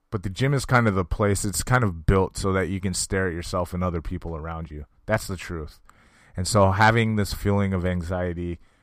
But the gym is kind of the place. It's kind of built so that you can stare at yourself and other people around you. That's the truth. And so having this feeling of anxiety,